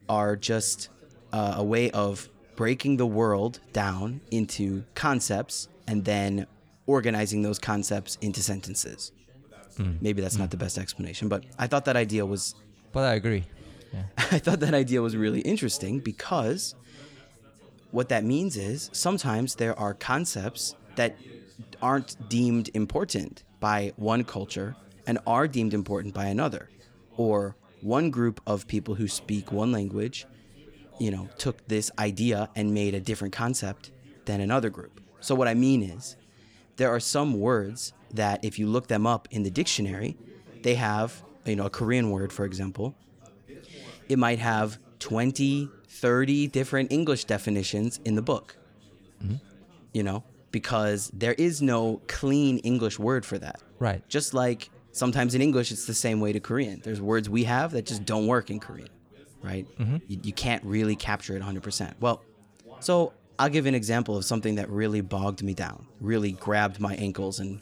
are just uh, a way of breaking the world down into concepts and then organizing those concepts into sentences. Mm. Maybe that's mm. not the best explanation, but I thought that idea was. But I agree. Yeah. I thought that idea was really interesting because what that means is sometimes there are concepts that aren't deemed important by one culture and are deemed important by another. Or one group of people who speak one language, you know, took this idea and made a different concept than another group. So what I mean is there are some words that, if you look them up in the dictionary, they have, you know, a Korean word, for example, it might have 20, 30 different English definitions in the book, mm-hmm. you know, because there is no clean English word for that. Right. Just like sometimes in English, it's the same way to Korean. There's words we have that just don't work in Korean, right? Mm-hmm. You, you can't really capture it 100%. Well, so I'll give an example of something that really bogged me down, really grabbed my ankles and